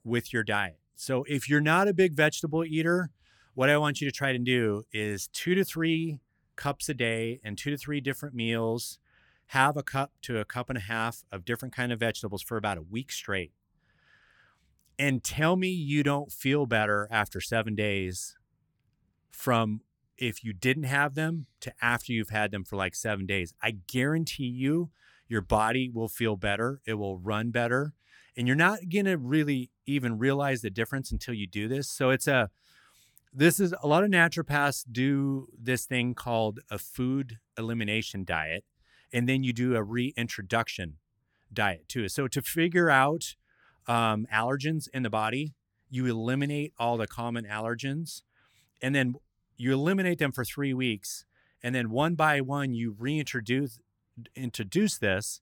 with your diet so if you're not a big vegetable eater what i want you to try to do is two to three cups a day and two to three different meals have a cup to a cup and a half of different kind of vegetables for about a week straight and tell me you don't feel better after 7 days from if you didn't have them to after you've had them for like 7 days i guarantee you your body will feel better it will run better and you're not going to really even realize the difference until you do this so it's a this is a lot of naturopaths do this thing called a food elimination diet and then you do a reintroduction diet too so to figure out um allergens in the body you eliminate all the common allergens and then you eliminate them for 3 weeks and then one by one you reintroduce introduce this